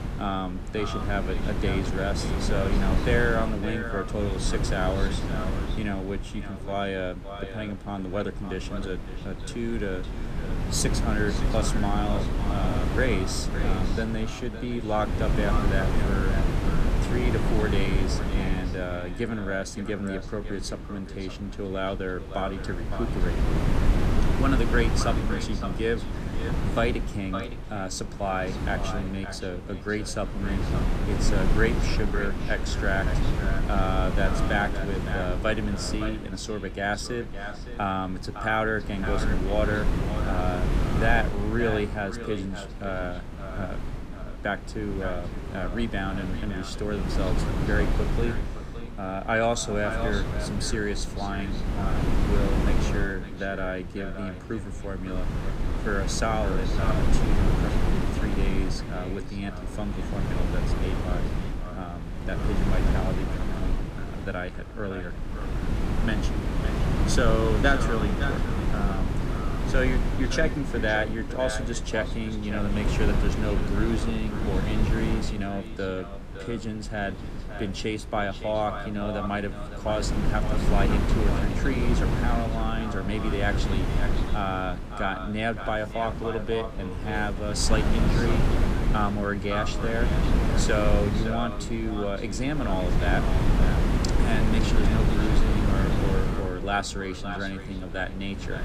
they should have a a day's rest. So, you know, if they're on the wing for a total of six hours, you know, which you can fly, a, depending upon the weather conditions, a a two to 600 plus mile uh, race um, then they should be locked up after that for three to four days and uh, given rest and given the appropriate supplementation to allow their body to recuperate one of the great supplements you can give Vitaking uh, supply actually makes a, a great supplement it's a grape sugar extract uh, that's backed with uh, vitamin c and ascorbic acid um, it's a powder again goes in the water uh, that really has pigeons uh uh back to um, uh, rebound and and restore themselves very quickly. Uh, I also, after some serious flying, um, will make sure that I give the improver formula for a solid uh, two, preferably three days uh, with the antifungal formula that's made by um, that pigeon vitality company uh, that I had earlier uh, mentioned. So that's really important. Um, so you're you're checking for that. You're also just checking, you know, to make sure that there's no bruising or injuries. You know, if the pigeons had been chased by a hawk, you know, that might have caused them to have to fly into or through trees or power lines, or maybe they actually uh, got nabbed by a hawk a little bit and have a slight injury um, or a gash there. So you want to uh, examine all of that and make sure there's no bruising or or or lacerations or anything of that nature.